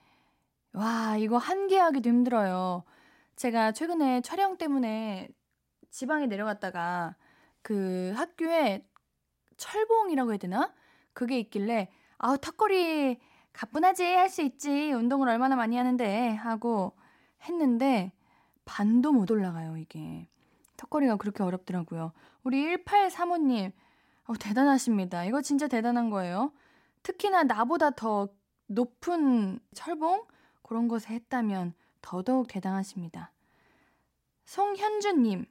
와, 이거 한계하기도 힘들어요. 제가 최근에 촬영 때문에 지방에 내려갔다가 그 학교에 철봉이라고 해야 되나? 그게 있길래, 아 턱걸이 가뿐하지? 할수 있지. 운동을 얼마나 많이 하는데. 하고 했는데, 반도 못 올라가요, 이게. 턱걸이가 그렇게 어렵더라고요. 우리 183호님, 대단하십니다. 이거 진짜 대단한 거예요. 특히나 나보다 더 높은 철봉 그런 곳에 했다면 더더욱 대당하십니다. 송현주님